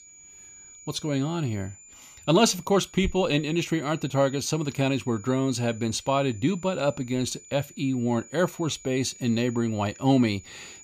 What's going on here? Unless, of course, people and industry aren't the target, some of the counties where drones have been spotted do butt up against F.E. Warren Air Force Base in neighboring Wyoming.